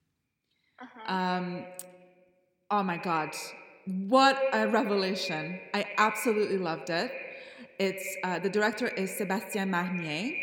um, oh my god what a revelation i absolutely loved it it's uh, the director is Sébastien marnier and